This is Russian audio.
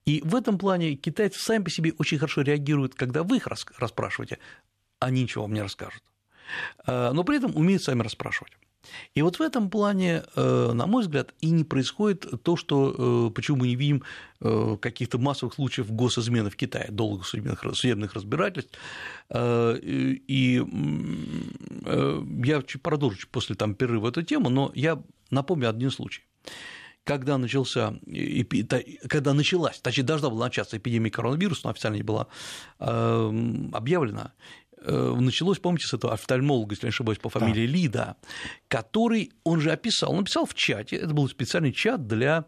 И в этом плане китайцы сами по себе очень хорошо реагируют, когда вы их расспрашиваете, они ничего вам не расскажут. Но при этом умеют сами расспрашивать. И вот в этом плане, на мой взгляд, и не происходит то, что почему мы не видим каких-то массовых случаев госизмены в Китае, долгих судебных, разбирательств. И я чуть продолжу после там, перерыва эту тему, но я напомню один случай. Когда, начался, когда началась, точнее, должна была начаться эпидемия коронавируса, она официально не была объявлена, началось, помните, с этого офтальмолога, если я не ошибаюсь, по фамилии да. Лида, который, он же описал, он написал в чате, это был специальный чат для...